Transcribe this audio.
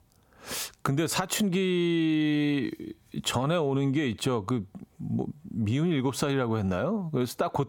근데 사춘기 전에 오는 게 있죠. 그, 뭐 미운 일곱 살이라고 했나요? 그래서 딱